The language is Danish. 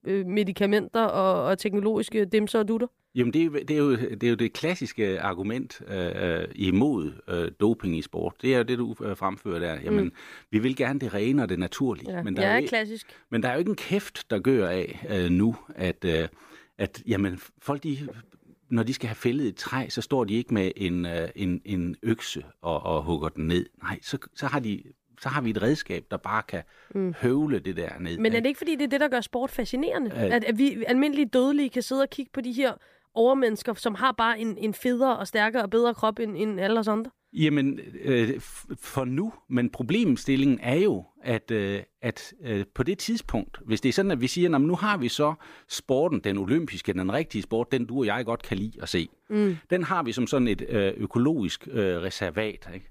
medicamenter og, og teknologiske dem, så du der. Jamen, det, det, er jo, det er jo det klassiske argument øh, imod øh, doping i sport. Det er jo det, du fremfører der. Jamen, mm. vi vil gerne, det det og det naturlige. Ja. Det er, er klassisk i, Men der er jo ikke en kæft, der gør af øh, nu, at øh, at jamen, folk de. Når de skal have fældet et træ, så står de ikke med en økse en, en og, og hugger den ned. Nej, så, så, har de, så har vi et redskab, der bare kan mm. høvle det der ned. Men er det ikke fordi, det er det, der gør sport fascinerende? At, at vi almindelige dødelige kan sidde og kigge på de her overmennesker, som har bare en, en federe og stærkere og bedre krop end, end alle os andre? Jamen, øh, for nu. Men problemstillingen er jo, at, øh, at øh, på det tidspunkt, hvis det er sådan, at vi siger, at nu har vi så sporten, den olympiske, den rigtige sport, den du og jeg godt kan lide at se. Mm. Den har vi som sådan et øh, økologisk øh, reservat. Ikke?